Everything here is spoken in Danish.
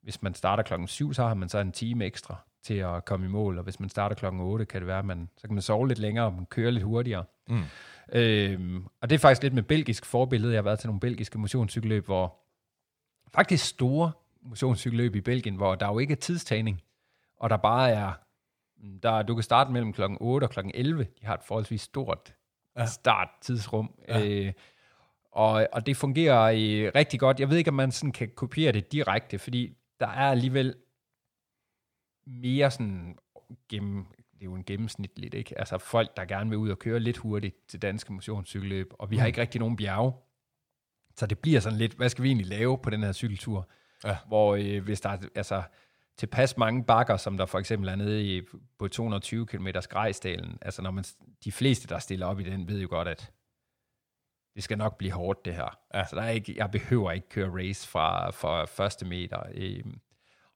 hvis man starter klokken 7, så har man så en time ekstra til at komme i mål, og hvis man starter klokken 8, kan det være, man, så kan man sove lidt længere, og man kører lidt hurtigere. Mm. Øhm, og det er faktisk lidt med belgisk forbillede. Jeg har været til nogle belgiske motionscykelløb, hvor faktisk store motionscykelløb i Belgien, hvor der jo ikke er tidstagning, og der bare er, der, du kan starte mellem klokken 8 og klokken 11, de har et forholdsvis stort starttidsrum, ja. ja. øh, og, og det fungerer rigtig godt. Jeg ved ikke, om man sådan kan kopiere det direkte, fordi der er alligevel mere sådan gennem, det er jo en gennemsnit lidt, ikke? altså folk, der gerne vil ud og køre lidt hurtigt til danske motionscykelløb, og vi hmm. har ikke rigtig nogen bjerge, så det bliver sådan lidt, hvad skal vi egentlig lave på den her cykeltur? Ja. Hvor øh, hvis der er altså, tilpas mange bakker, som der for eksempel er nede i, på 220 km skrejsdalen, altså når man, de fleste, der stiller op i den, ved jo godt, at det skal nok blive hårdt det her. Ja. Så der er ikke, jeg behøver ikke køre race fra, fra første meter.